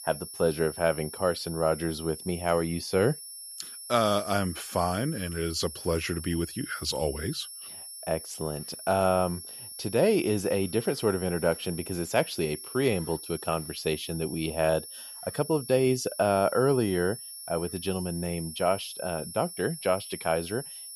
Have the pleasure of having Carson Rogers with me. How are you, sir? Uh, I'm fine, and it is a pleasure to be with you as always. Excellent. Um, today is a different sort of introduction because it's actually a preamble to a conversation that we had a couple of days uh, earlier uh, with a gentleman named Josh uh, Doctor Josh DeKaiser.